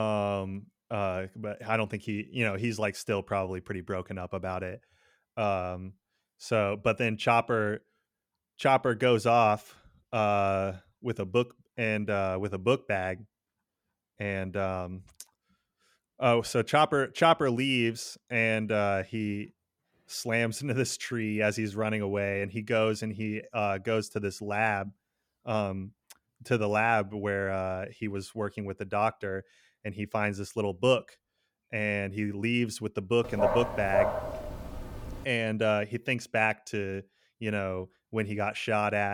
uh but i don't think he you know he's like still probably pretty broken up about it um so but then chopper chopper goes off uh with a book and uh with a book bag and um oh so chopper chopper leaves and uh he Slams into this tree as he's running away, and he goes and he uh, goes to this lab, um, to the lab where uh, he was working with the doctor, and he finds this little book, and he leaves with the book and the book bag, and uh, he thinks back to you know when he got shot